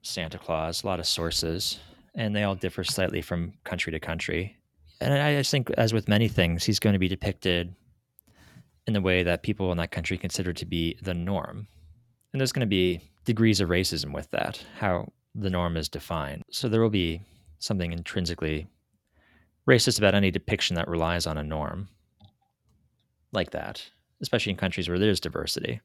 Santa Claus, a lot of sources, and they all differ slightly from country to country. And I, I think as with many things, he's going to be depicted in the way that people in that country consider to be the norm. And there's going to be degrees of racism with that, how the norm is defined. So there will be something intrinsically racist about any depiction that relies on a norm like that, especially in countries where there is diversity